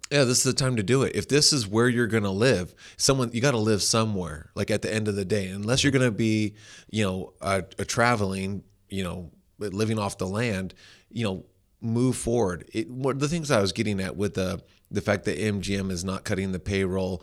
Yeah, this is the time to do it. If this is where you're going to live, someone you got to live somewhere like at the end of the day unless you're going to be, you know, a, a traveling, you know, living off the land, you know, move forward it what the things i was getting at with the the fact that mgm is not cutting the payroll